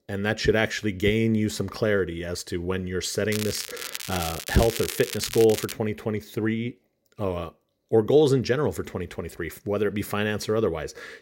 and that should actually gain you some clarity as to when you're setting this uh, health or fitness goal for 2023 uh, or goals in general for 2023, whether it be finance or otherwise,